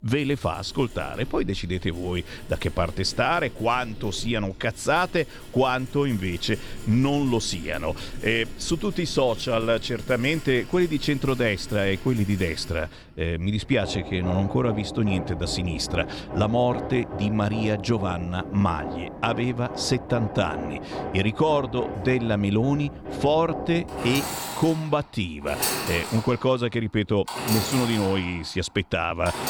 ve le fa ascoltare, poi decidete voi da che parte stare, quanto siano cazzate, quanto invece non lo siano. E su tutti i social, certamente quelli di centrodestra e quelli di destra, eh, mi dispiace che non ho ancora visto niente da sinistra, la morte di Maria Giovanna Maglie, aveva 70 anni, il ricordo della Meloni forte e... Combattiva, eh, un qualcosa che ripeto, nessuno di noi si aspettava.